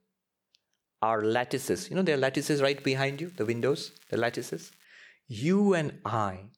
are lattices. You know, there are lattices right behind you, the windows, the lattices. You and I